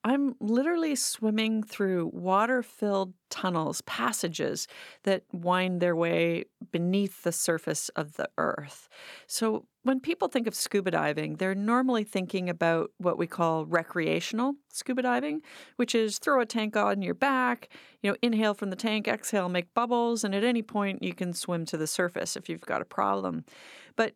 I'm literally swimming through water-filled tunnels, passages that wind their way beneath the surface of the earth. So. When people think of scuba diving, they're normally thinking about what we call recreational scuba diving, which is throw a tank on your back, you know, inhale from the tank, exhale, make bubbles, and at any point you can swim to the surface if you've got a problem. But